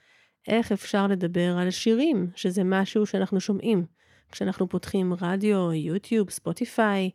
איך אפשר לדבר על שירים, שזה משהו שאנחנו שומעים, כשאנחנו פותחים רדיו, יוטיוב, ספוטיפיי,